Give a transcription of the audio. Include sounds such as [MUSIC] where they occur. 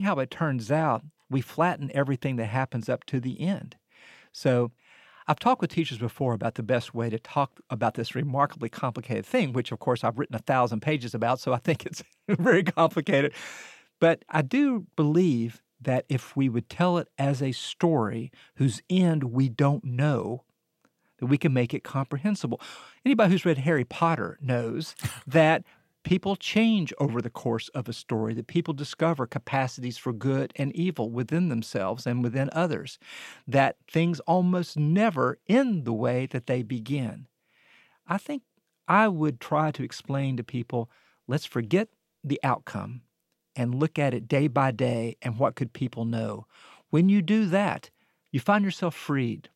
how it turns out, we flatten everything that happens up to the end. So I've talked with teachers before about the best way to talk about this remarkably complicated thing, which of course I've written a thousand pages about, so I think it's [LAUGHS] very complicated. But I do believe that if we would tell it as a story whose end we don't know, we can make it comprehensible. Anybody who's read Harry Potter knows [LAUGHS] that people change over the course of a story, that people discover capacities for good and evil within themselves and within others, that things almost never end the way that they begin. I think I would try to explain to people let's forget the outcome and look at it day by day, and what could people know? When you do that, you find yourself freed